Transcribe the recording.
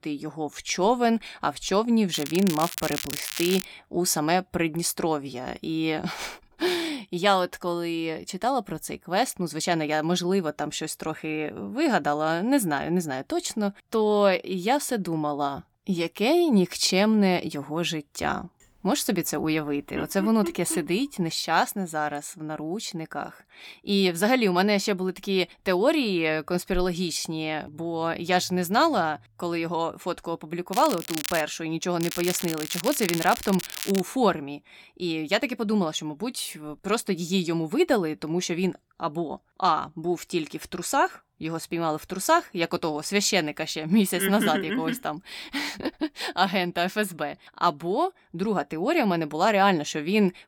його в човен. А в човні вже він мав переплисти у саме Придністров'я. І я, от коли читала про цей квест, ну звичайно, я можливо там щось трохи вигадала, не знаю, не знаю точно. То я все думала, яке нікчемне його життя. Можеш собі це уявити? Оце воно таке сидить нещасне зараз в наручниках. І взагалі у мене ще були такі теорії конспірологічні, бо я ж не знала, коли його фотку опублікували, оту першу, і нічого не пояснили, чого це він раптом у формі. І я таки подумала, що, мабуть, просто її йому видали, тому що він або а, був тільки в трусах, його спіймали в трусах, як отого священника ще місяць назад, якогось там агента ФСБ. Або друга теорія у мене була реальна, що він